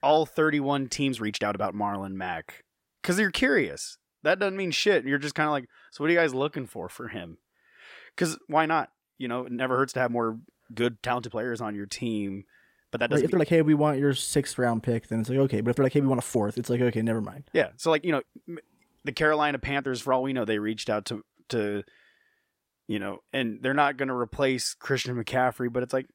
all 31 teams reached out about Marlon Mack because they're curious. That doesn't mean shit. You're just kind of like, so what are you guys looking for for him? Because why not? You know, it never hurts to have more good, talented players on your team. But that doesn't. Right. Mean- if they're like, hey, we want your sixth round pick, then it's like, okay. But if they're like, hey, we want a fourth, it's like, okay, never mind. Yeah. So, like, you know, the Carolina Panthers, for all we know, they reached out to, to you know, and they're not going to replace Christian McCaffrey, but it's like,